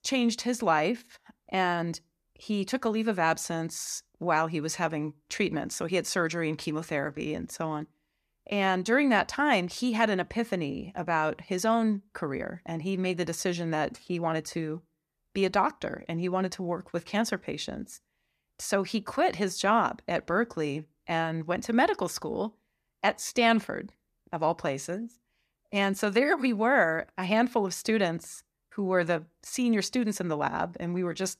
changed his life. And he took a leave of absence while he was having treatment. So he had surgery and chemotherapy and so on. And during that time, he had an epiphany about his own career. And he made the decision that he wanted to be a doctor and he wanted to work with cancer patients. So he quit his job at Berkeley. And went to medical school at Stanford, of all places. And so there we were, a handful of students who were the senior students in the lab. And we were just